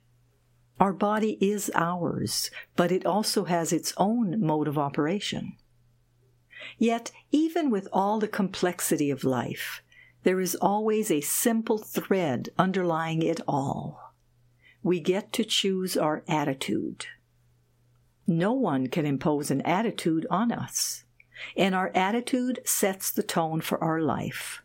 Our body is ours, but it also has its own mode of operation. Yet, even with all the complexity of life, there is always a simple thread underlying it all. We get to choose our attitude. No one can impose an attitude on us, and our attitude sets the tone for our life.